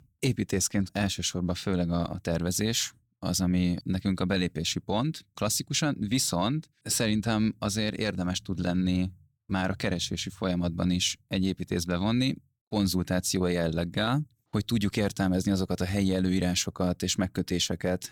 Építészként elsősorban főleg a tervezés, az, ami nekünk a belépési pont, klasszikusan, viszont szerintem azért érdemes tud lenni már a keresési folyamatban is egy építészbe vonni, konzultációja jelleggel, hogy tudjuk értelmezni azokat a helyi előírásokat és megkötéseket,